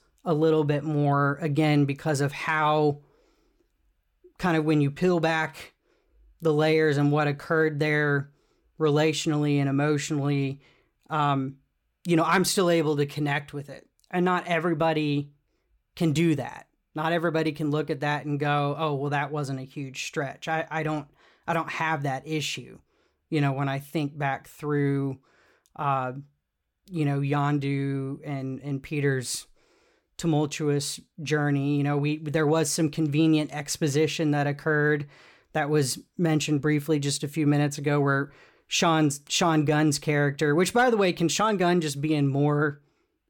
a little bit more again because of how kind of when you peel back the layers and what occurred there relationally and emotionally, um, you know I'm still able to connect with it, and not everybody can do that. Not everybody can look at that and go, "Oh, well, that wasn't a huge stretch." I, I, don't, I don't have that issue, you know. When I think back through, uh, you know, Yondu and and Peter's tumultuous journey, you know, we there was some convenient exposition that occurred that was mentioned briefly just a few minutes ago, where Sean's Sean Gunn's character, which by the way, can Sean Gunn just be in more?